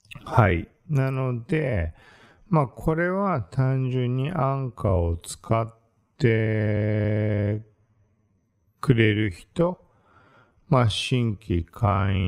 はい。なので、まあ、これは単純にアンカーを使ってくれる人、まあ、新規会